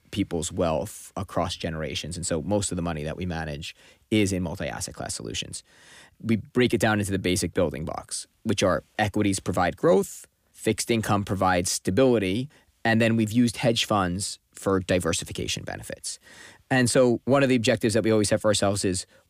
people's wealth across generations. And so most of the money that we manage is in multi asset class solutions. We break it down into the basic building blocks, which are equities provide growth, fixed income provides stability, and then we've used hedge funds for diversification benefits and so one of the objectives that we always have for ourselves is